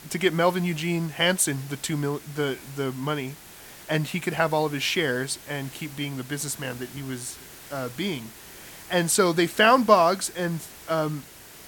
to get Melvin Eugene Hansen the two million, the the money and he could have all of his shares and keep being the businessman that he was uh, being. And so they found Boggs and um,